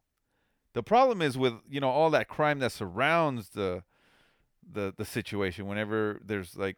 The problem is with you know all that crime that surrounds the the the situation. Whenever there's